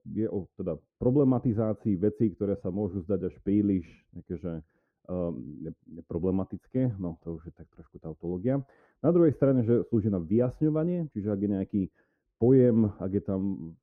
je o teda problematizácii vecí, ktoré sa môžu zdať až príliš nekeže, um, neproblematické. No, to už je tak trošku tá autologia. Na druhej strane, že slúži na vyjasňovanie, čiže ak je nejaký pojem, ak je tam